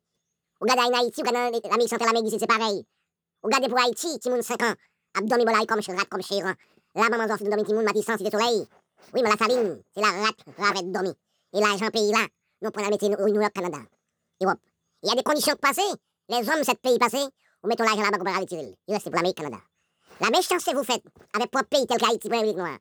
en Haïti, vous regardez l'Amérique centrale, l'Amérique d'ici, c'est pareil. Vous regardez pour Haïti, Timoun 5 ans. personnes. comme comme maman, c'est le soleil. Oui, mais la saline, c'est la rate. ravée dormi et l'argent pays là, la, nous prenons le métier au New York-Canada. Il y a des conditions passées. Les hommes, cette pays passés, ou mettons l'argent là-bas pour le retirer. Il reste pour l'Amérique-Canada. La méchanceté que vous faites avec propre pays tels que Haïti, la République